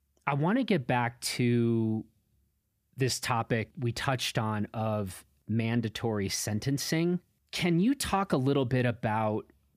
I want to get back to this topic we touched on of mandatory sentencing can you talk a little bit about